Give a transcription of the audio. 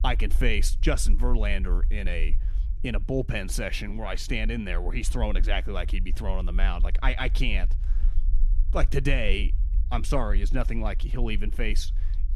I can face Justin Verlander in a in a bullpen session where I stand in there where he's throwing exactly like he'd be thrown on the mound. Like I I can't. Like today, I'm sorry, is nothing like he'll even face